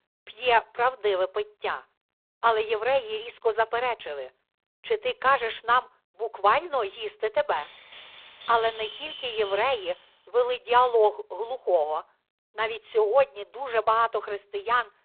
п'є правдиве пиття. Але євреї різко заперечили, чи ти кажеш нам буквально їсти тебе. Але не тільки євреї вели діалог глухого. Навіть сьогодні дуже багато християн,